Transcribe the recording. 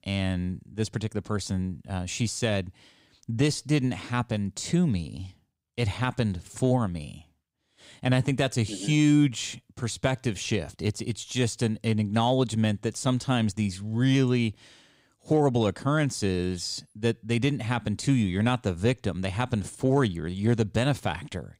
And this particular person, uh, she said, this didn't happen to me. It happened for me and i think that's a huge perspective shift it's, it's just an, an acknowledgement that sometimes these really horrible occurrences that they didn't happen to you you're not the victim they happen for you you're the benefactor